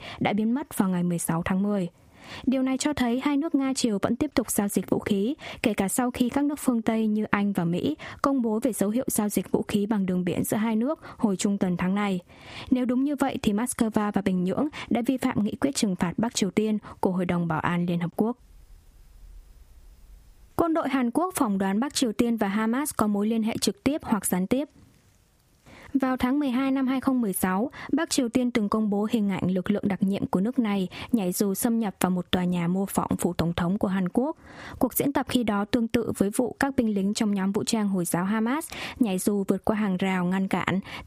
đã biến mất vào ngày 16 tháng 10. Điều này cho thấy hai nước Nga chiều vẫn tiếp tục giao dịch vũ khí, kể cả sau khi các nước phương Tây như Anh và Mỹ công bố về dấu hiệu giao dịch vũ khí bằng đường biển giữa hai nước hồi trung tuần tháng này. Nếu đúng như vậy thì Moscow và Bình Nhưỡng đã vi phạm nghị quyết trừng phạt Bắc Triều Tiên của Hội đồng Bảo an Liên Hợp Quốc. Quân đội Hàn Quốc phỏng đoán Bắc Triều Tiên và Hamas có mối liên hệ trực tiếp hoặc gián tiếp. Vào tháng 12 năm 2016, Bắc Triều Tiên từng công bố hình ảnh lực lượng đặc nhiệm của nước này nhảy dù xâm nhập vào một tòa nhà mô phỏng phủ tổng thống của Hàn Quốc. Cuộc diễn tập khi đó tương tự với vụ các binh lính trong nhóm vũ trang Hồi giáo Hamas nhảy dù vượt qua hàng rào ngăn cản,